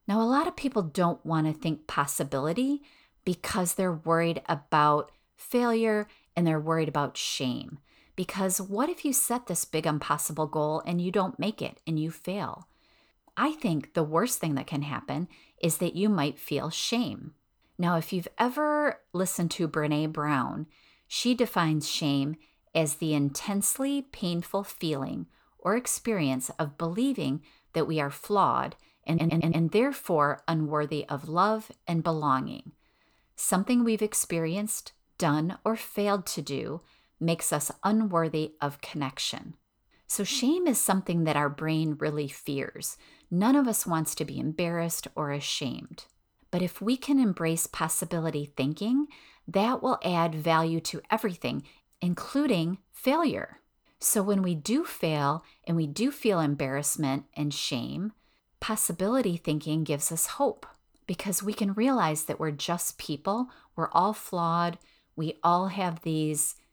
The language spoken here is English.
Now, a lot of people don't want to think possibility because they're worried about failure and they're worried about shame. Because, what if you set this big impossible goal and you don't make it and you fail? I think the worst thing that can happen is that you might feel shame. Now, if you've ever listened to Brene Brown, she defines shame as the intensely painful feeling or experience of believing that we are flawed and therefore unworthy of love and belonging. Something we've experienced, done, or failed to do makes us unworthy of connection. So shame is something that our brain really fears. None of us wants to be embarrassed or ashamed. But if we can embrace possibility thinking, that will add value to everything, including failure. So when we do fail and we do feel embarrassment and shame, possibility thinking gives us hope because we can realize that we're just people. We're all flawed. We all have these